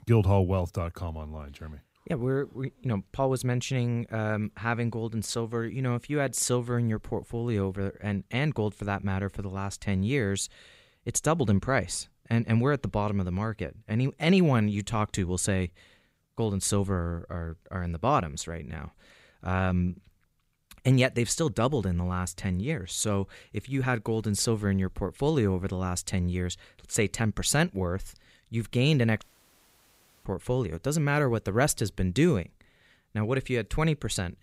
Guildhallwealth.com online, Jeremy. Yeah, we're we, you know, Paul was mentioning um, having gold and silver. You know, if you had silver in your portfolio over and, and gold for that matter for the last ten years, it's doubled in price. And and we're at the bottom of the market. Any anyone you talk to will say Gold and silver are, are in the bottoms right now. Um, and yet they've still doubled in the last 10 years. So if you had gold and silver in your portfolio over the last 10 years, let's say 10% worth, you've gained an extra portfolio. It doesn't matter what the rest has been doing. Now, what if you had